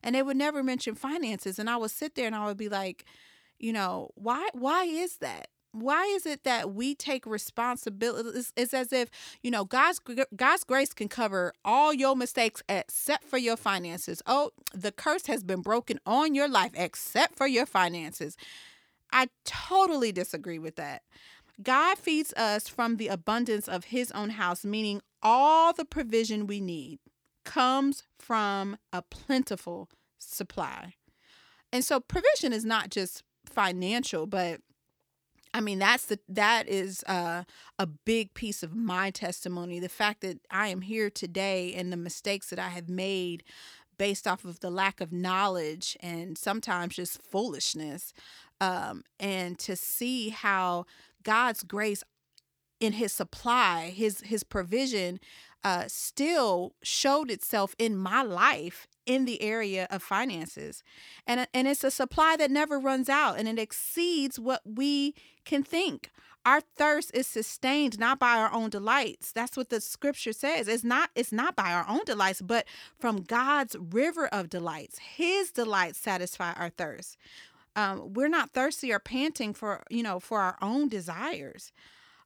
and they would never mention finances. And I would sit there and I would be like, you know, why why is that? Why is it that we take responsibility? It's, it's as if you know God's God's grace can cover all your mistakes except for your finances. Oh, the curse has been broken on your life except for your finances. I totally disagree with that. God feeds us from the abundance of his own house, meaning all the provision we need comes from a plentiful supply. And so provision is not just financial, but I mean, that's the that is uh, a big piece of my testimony. The fact that I am here today and the mistakes that I have made based off of the lack of knowledge and sometimes just foolishness. Um, and to see how God's grace, in His supply, His His provision, uh, still showed itself in my life in the area of finances, and and it's a supply that never runs out, and it exceeds what we can think. Our thirst is sustained not by our own delights. That's what the Scripture says. It's not it's not by our own delights, but from God's river of delights. His delights satisfy our thirst. Um, we're not thirsty or panting for you know for our own desires